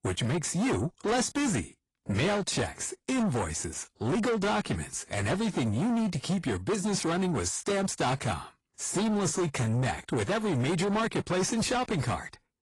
which makes you less busy. Mail checks, invoices, legal documents, and everything you need to keep your business running with Stamps.com seamlessly connect with every major marketplace and shopping cart.